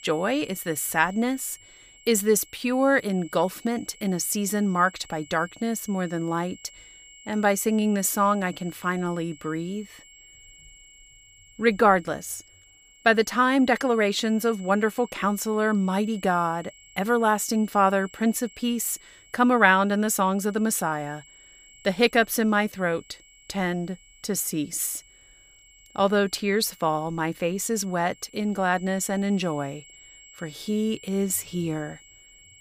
joy? Is this sadness? Is this pure engulfment in a season marked by darkness more than light? And by singing this song, I can finally breathe? Regardless, by the time declarations of wonderful counselor, mighty God, Everlasting Father, Prince of Peace, come around in the songs of the Messiah, the hiccups in my throat tend to cease. Although tears fall, my face is wet in gladness and in joy, for He is here,